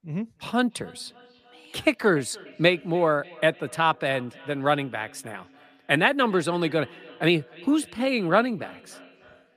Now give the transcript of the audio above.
Punters. Mm-hmm. Kickers make more at the top end than running backs now. And that number's only going to, I mean, who's paying running backs?